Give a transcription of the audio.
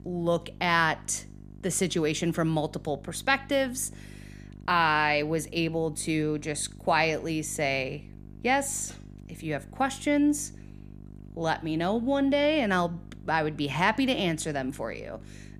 look at the situation from multiple perspectives, I was able to just quietly say, Yes. If you have questions, let me know one day and I'll, I would be happy to answer them for you.